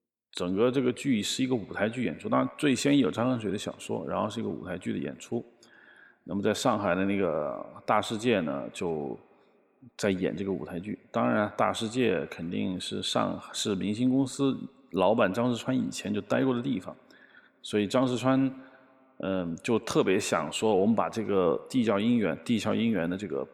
整个这个剧是一个舞台剧演出，当然最先有张恨水的小说，然后是一个舞台剧的演出。那么在上海的那个大世界呢，就在演这个舞台剧。当然，大世界肯定是上是明星公司老板张世川以前就待过的地方，所以张世川嗯就特别想说，我们把这个地《地窖姻缘》《地窖姻缘》的这个